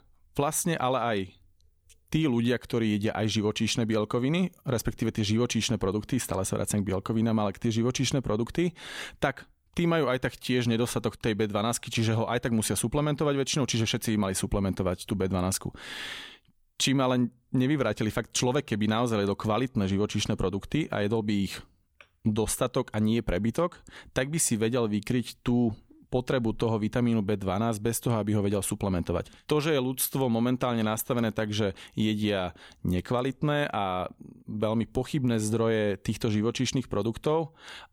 vlastne, ale aj tí ľudia, ktorí jedia aj živočíšne bielkoviny, respektíve tie živočíšne produkty, stále sa vracem k bielkovinám, ale k tie živočíšne produkty, tak tí majú aj tak tiež nedostatok tej B12, čiže ho aj tak musia suplementovať väčšinou, čiže všetci mali suplementovať tú B12. Čím ale nevyvrátili fakt človek, keby naozaj do kvalitné živočíšne produkty a jedol by ich dostatok a nie prebytok, tak by si vedel vykryť tú potrebu toho vitamínu B12 bez toho, aby ho vedel suplementovať. To, že je ľudstvo momentálne nastavené tak, že jedia nekvalitné a veľmi pochybné zdroje týchto živočíšnych produktov